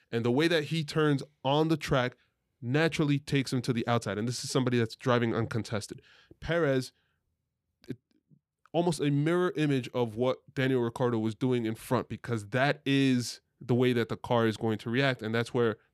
and the way that he turns on the track naturally takes him to the outside. And this is somebody that's driving uncontested. Perez, it, almost a mirror image of what Daniel Ricardo was doing in front, because that is the way that the car is going to react, and that's where